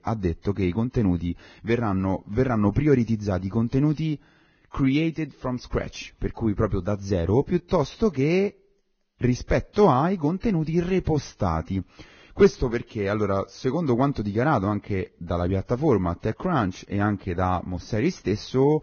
ha detto che i contenuti verranno, verranno prioritizzati, i contenuti... Created from scratch, per cui proprio da zero, piuttosto che rispetto ai contenuti ripostati Questo perché, allora, secondo quanto dichiarato anche dalla piattaforma TechCrunch e anche da Mosseri stesso